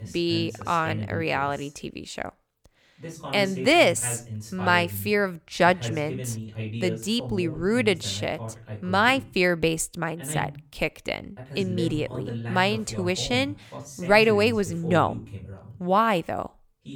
be on a reality tv show and this, my fear of judgment, the deeply rooted shit, my fear based mindset kicked in immediately. My intuition right away was no. Why though?